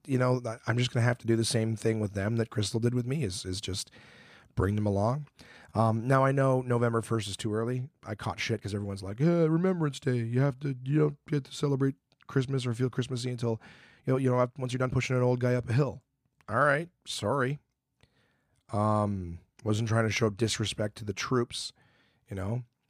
you know, I'm just going to have to do the same thing with them that crystal did with me is, is just. Bring them along. Um, now I know November first is too early. I caught shit because everyone's like, eh, Remembrance Day. You have to you don't know, get to celebrate Christmas or feel Christmassy until you know you know once you're done pushing an old guy up a hill. All right, sorry. Um wasn't trying to show disrespect to the troops, you know.